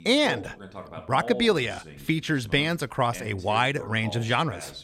And Rockabilia features bands across a wide range of genres.